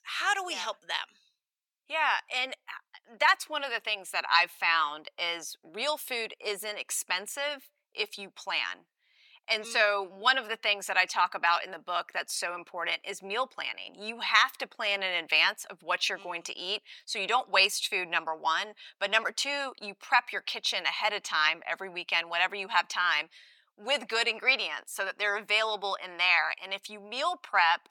How do we yeah. help them? Yeah. And that's one of the things that I've found is real food isn't expensive if you plan. And so, one of the things that I talk about in the book that's so important is meal planning. You have to plan in advance of what you're going to eat so you don't waste food. Number one, but number two, you prep your kitchen ahead of time every weekend, whenever you have time with good ingredients so that they're available in there. And if you meal prep